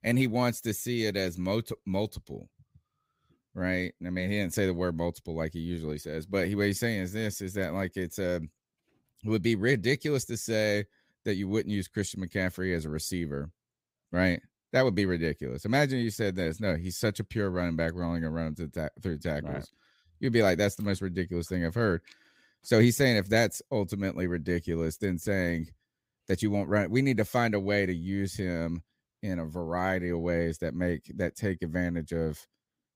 And he wants to see it as multi- multiple, right? I mean, he didn't say the word multiple like he usually says, but he, what he's saying is this is that like it's a, it would be ridiculous to say that you wouldn't use Christian McCaffrey as a receiver, right? That would be ridiculous. Imagine you said this. No, he's such a pure running back, rolling a run him to the ta- through the tackles. Nice. You'd be like, that's the most ridiculous thing I've heard. So he's saying if that's ultimately ridiculous, then saying that you won't run, we need to find a way to use him. In a variety of ways that make that take advantage of